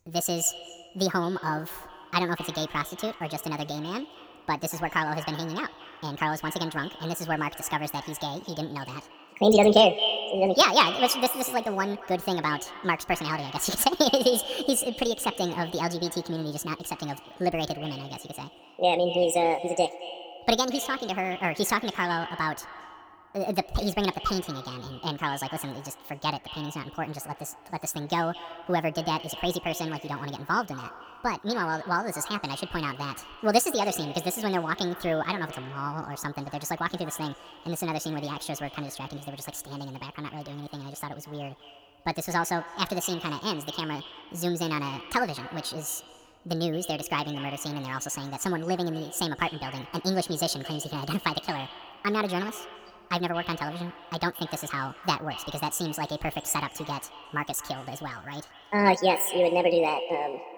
this is the home of I don't know if it's a gay prostitute or just another gay man, but this is where Carlo has been hanging out. And Carlo is once again drunk, and this is where Mark discovers that he's gay. He didn't know that. He claims he doesn't care. He, says he doesn't care. Yeah, yeah. Which this this is like the one good thing about Mark's personality, I guess you could say he's he's pretty accepting of the LGBT community, just not accepting of liberated women, I guess you could say. Yeah, I mean he's uh, he's a dick. But again, he's talking to her, or he's talking to Carlo about the he's bringing up the painting again, and and Carlo's like, "Listen, just forget it. The painting's not important. Just let this let this thing go. Whoever did that is a crazy person. Like, you don't want to get involved in that." But meanwhile, while all this has happened, I should point out that. Well, this is the other scene because this is when they're walking through. I don't know if it's a mall or something, but they're just like walking through this thing. And this is another scene where the extras were kind of distracting because they were just like standing in the background, not really doing anything. And I just thought it was weird. But this was also after the scene kind of ends, the camera zooms in on a television, which is the news they're describing the murder scene and they're also saying that someone living in the same apartment building an english musician claims he can identify the killer i'm not a journalist i've never worked on television i don't think this is how that works because that seems like a perfect setup to get marcus killed as well right uh yes you would never do that um